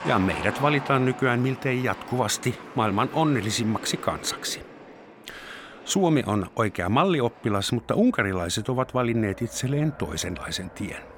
ja meidät valitaan nykyään miltei jatkuvasti maailman onnellisimmaksi kansaksi. Suomi on oikea mallioppilas, mutta unkarilaiset ovat valinneet itselleen toisenlaisen tien.